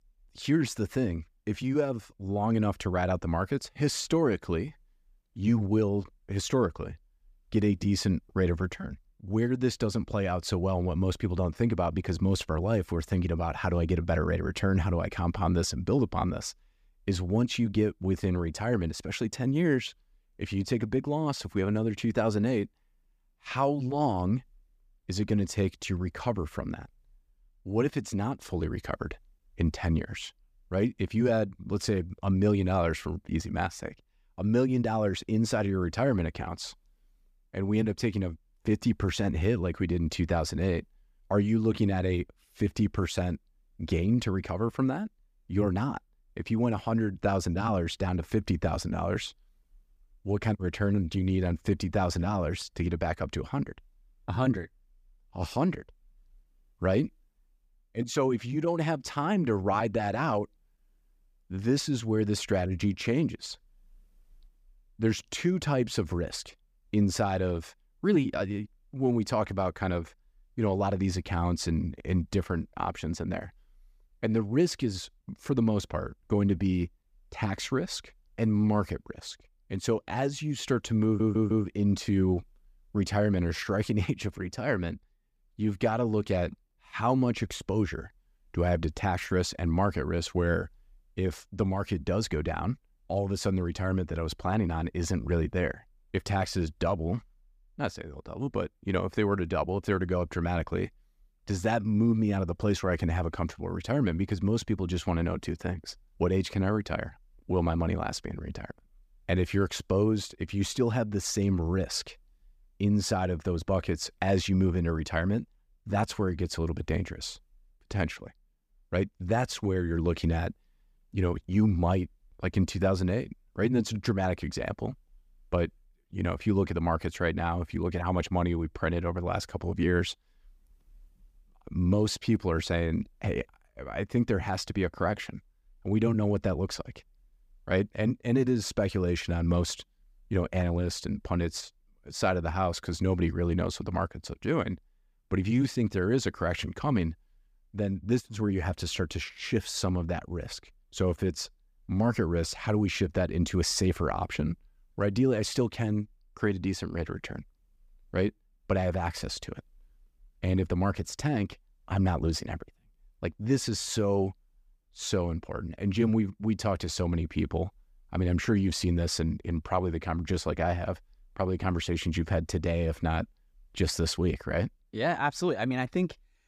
here's the thing. If you have long enough to ride out the markets, historically, you will historically get a decent rate of return. Where this doesn't play out so well and what most people don't think about because most of our life we're thinking about how do I get a better rate of return, how do I compound this and build upon this? is once you get within retirement especially 10 years if you take a big loss if we have another 2008 how long is it going to take to recover from that what if it's not fully recovered in 10 years right if you had let's say a million dollars for easy math sake a million dollars inside of your retirement accounts and we end up taking a 50% hit like we did in 2008 are you looking at a 50% gain to recover from that you're not if you went hundred thousand dollars down to fifty thousand dollars, what kind of return do you need on fifty thousand dollars to get it back up to a hundred a hundred a hundred right? And so if you don't have time to ride that out, this is where the strategy changes. There's two types of risk inside of really uh, when we talk about kind of you know a lot of these accounts and, and different options in there, and the risk is for the most part, going to be tax risk and market risk. And so as you start to move into retirement or striking age of retirement, you've got to look at how much exposure do I have to tax risk and market risk, where if the market does go down, all of a sudden the retirement that I was planning on isn't really there. If taxes double, not say they'll double, but you know, if they were to double, if they were to go up dramatically. Does that move me out of the place where I can have a comfortable retirement? Because most people just want to know two things. What age can I retire? Will my money last me in retirement? And if you're exposed, if you still have the same risk inside of those buckets as you move into retirement, that's where it gets a little bit dangerous, potentially, right? That's where you're looking at, you know, you might, like in 2008, right? And that's a dramatic example. But, you know, if you look at the markets right now, if you look at how much money we printed over the last couple of years, most people are saying, Hey, I think there has to be a correction. And we don't know what that looks like. Right. And and it is speculation on most, you know, analysts and pundits side of the house, because nobody really knows what the markets are doing. But if you think there is a correction coming, then this is where you have to start to shift some of that risk. So if it's market risk, how do we shift that into a safer option? Where ideally I still can create a decent rate of return, right? But I have access to it. And if the markets tank, I'm not losing everything. Like this is so, so important. And Jim, we we talked to so many people. I mean, I'm sure you've seen this, and in, in probably the just like I have, probably conversations you've had today, if not just this week, right? Yeah, absolutely. I mean, I think